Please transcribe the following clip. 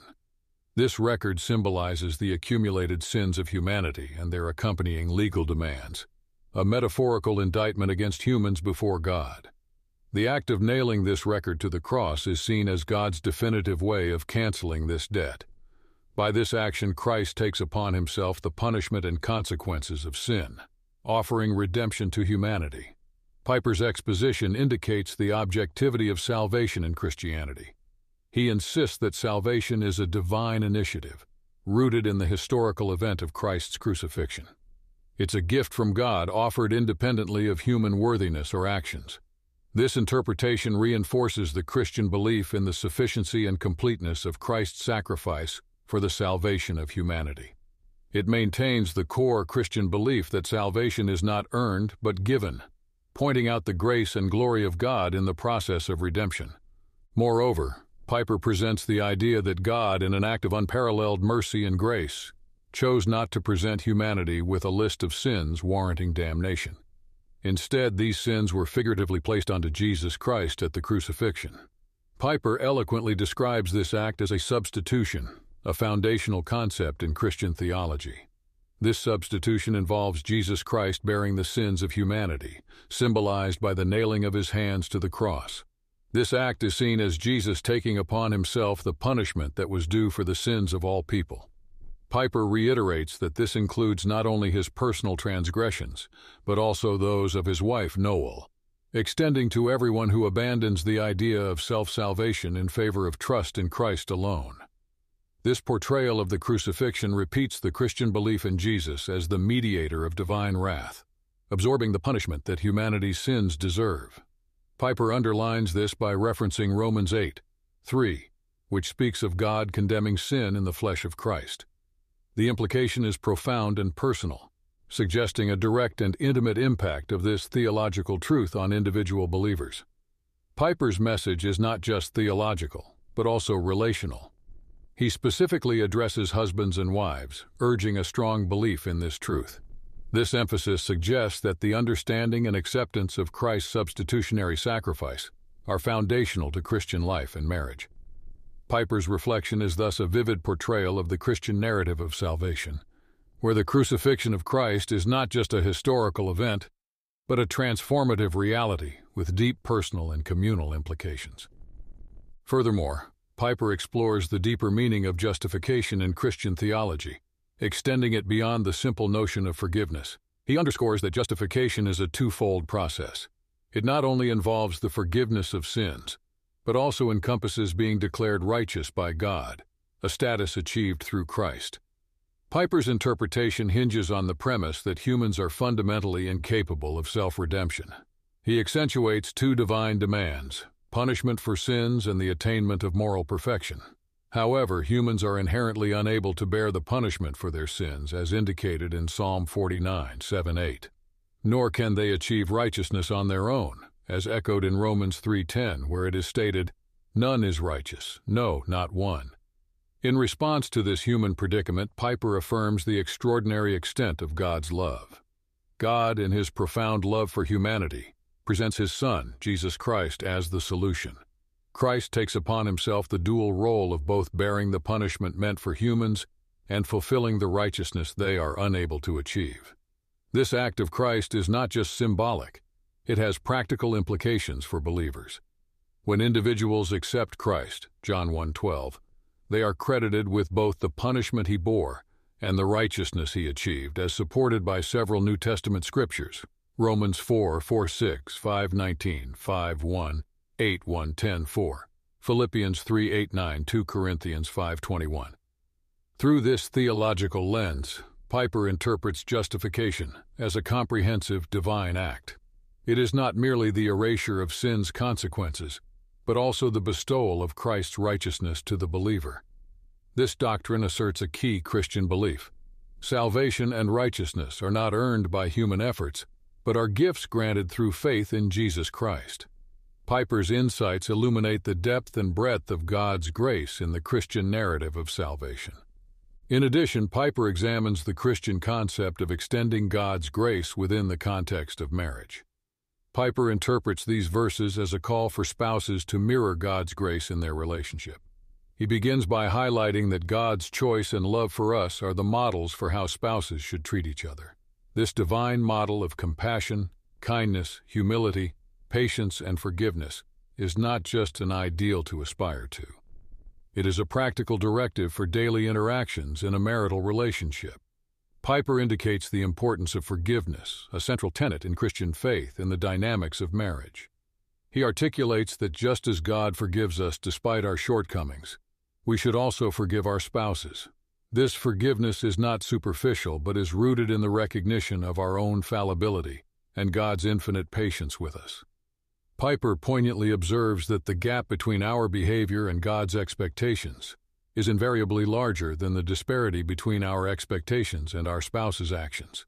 This record symbolizes the accumulated sins of humanity and their accompanying legal demands, a metaphorical indictment against humans before God. The act of nailing this record to the cross is seen as God's definitive way of canceling this debt. By this action, Christ takes upon himself the punishment and consequences of sin, offering redemption to humanity. Piper's exposition indicates the objectivity of salvation in Christianity. He insists that salvation is a divine initiative, rooted in the historical event of Christ's crucifixion. It's a gift from God offered independently of human worthiness or actions. This interpretation reinforces the Christian belief in the sufficiency and completeness of Christ's sacrifice for the salvation of humanity. It maintains the core Christian belief that salvation is not earned but given, pointing out the grace and glory of God in the process of redemption. Moreover, Piper presents the idea that God, in an act of unparalleled mercy and grace, chose not to present humanity with a list of sins warranting damnation. Instead, these sins were figuratively placed onto Jesus Christ at the crucifixion. Piper eloquently describes this act as a substitution, a foundational concept in Christian theology. This substitution involves Jesus Christ bearing the sins of humanity, symbolized by the nailing of his hands to the cross. This act is seen as Jesus taking upon himself the punishment that was due for the sins of all people. Piper reiterates that this includes not only his personal transgressions, but also those of his wife Noel, extending to everyone who abandons the idea of self-salvation in favor of trust in Christ alone. This portrayal of the crucifixion repeats the Christian belief in Jesus as the mediator of divine wrath, absorbing the punishment that humanity's sins deserve. Piper underlines this by referencing Romans 8, 3, which speaks of God condemning sin in the flesh of Christ. The implication is profound and personal, suggesting a direct and intimate impact of this theological truth on individual believers. Piper's message is not just theological, but also relational. He specifically addresses husbands and wives, urging a strong belief in this truth. This emphasis suggests that the understanding and acceptance of Christ's substitutionary sacrifice are foundational to Christian life and marriage. Piper's reflection is thus a vivid portrayal of the Christian narrative of salvation, where the crucifixion of Christ is not just a historical event, but a transformative reality with deep personal and communal implications. Furthermore, Piper explores the deeper meaning of justification in Christian theology, extending it beyond the simple notion of forgiveness. He underscores that justification is a twofold process it not only involves the forgiveness of sins, but also encompasses being declared righteous by God, a status achieved through Christ. Piper's interpretation hinges on the premise that humans are fundamentally incapable of self redemption. He accentuates two divine demands punishment for sins and the attainment of moral perfection. However, humans are inherently unable to bear the punishment for their sins, as indicated in Psalm 49 7, 8. Nor can they achieve righteousness on their own as echoed in Romans 3:10 where it is stated none is righteous no not one in response to this human predicament piper affirms the extraordinary extent of god's love god in his profound love for humanity presents his son jesus christ as the solution christ takes upon himself the dual role of both bearing the punishment meant for humans and fulfilling the righteousness they are unable to achieve this act of christ is not just symbolic it has practical implications for believers. When individuals accept Christ, John 1:12, they are credited with both the punishment he bore and the righteousness he achieved as supported by several New Testament scriptures: Romans 4:4-6, 4, 5:19, 4, 5, 5, 1, 1, Philippians 3:8-9, 2 Corinthians 5:21. Through this theological lens, Piper interprets justification as a comprehensive divine act. It is not merely the erasure of sin's consequences, but also the bestowal of Christ's righteousness to the believer. This doctrine asserts a key Christian belief salvation and righteousness are not earned by human efforts, but are gifts granted through faith in Jesus Christ. Piper's insights illuminate the depth and breadth of God's grace in the Christian narrative of salvation. In addition, Piper examines the Christian concept of extending God's grace within the context of marriage. Piper interprets these verses as a call for spouses to mirror God's grace in their relationship. He begins by highlighting that God's choice and love for us are the models for how spouses should treat each other. This divine model of compassion, kindness, humility, patience, and forgiveness is not just an ideal to aspire to, it is a practical directive for daily interactions in a marital relationship. Piper indicates the importance of forgiveness, a central tenet in Christian faith in the dynamics of marriage. He articulates that just as God forgives us despite our shortcomings, we should also forgive our spouses. This forgiveness is not superficial but is rooted in the recognition of our own fallibility and God's infinite patience with us. Piper poignantly observes that the gap between our behavior and God's expectations, is invariably larger than the disparity between our expectations and our spouse's actions.